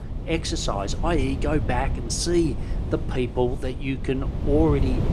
Exercise, i.e., go back and see the people that you can already